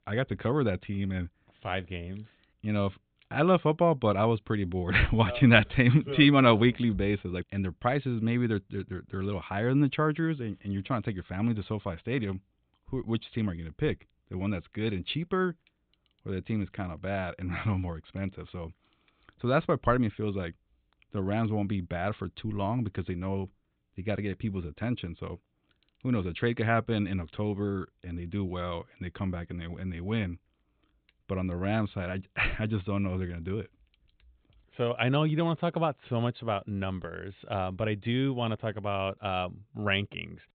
I got to cover that team and five games. You know. If, I love football but i was pretty bored watching yeah. that team team on a weekly basis like and their prices maybe they're they're, they're a little higher than the chargers and, and you're trying to take your family to sofi stadium who, which team are you gonna pick the one that's good and cheaper or the team is kind of bad and a little more expensive so so that's why part of me feels like the rams won't be bad for too long because they know they got to get people's attention so who knows a trade could happen in october and they do well and they come back and they, and they win but on the Rams side, I, I just don't know they're gonna do it. So I know you don't wanna talk about so much about numbers, uh, but I do wanna talk about um, rankings.